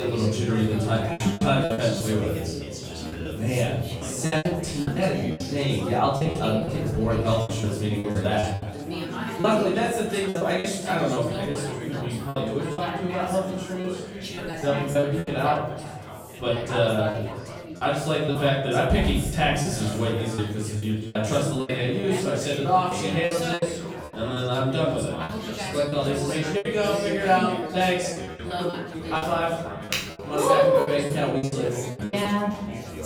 a little jittery the time the two times I've had to do it. But man, seventeen that is insane. Yeah, I'll take a take a boring health insurance meeting over that. Luckily, that's the thing though. I guess I don't know if I guess there's people you probably could talk to about health insurance. To help you better pick it out. But uh, I just like the fact that I'm picking taxes is way easier because I trust the lady I use. So I send it off, she handles it, and then I'm done with it. Just collect all the information. Here you go, figure it out. Thanks. High five. Money Ooh. back in my bank account weeks later. Yeah.